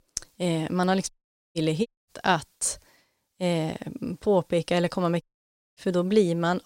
man har liksom möjlighet att eh, påpeka eller komma med för då blir man